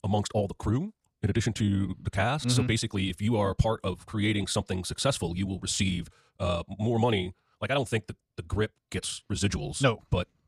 amongst all the crew in addition to the cast mm-hmm. so basically if you are part of creating something successful you will receive uh more money like i don't think that the grip gets residuals no but